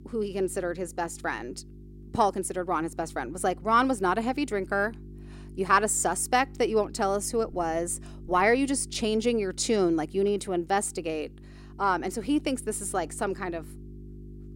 who he considered his best friend, Paul considered Ron his best friend. Was like Ron was not a heavy drinker. You had a suspect that you won't tell us who it was. Why are you just changing your tune? Like you need to investigate. Um, and so he thinks this is like some kind of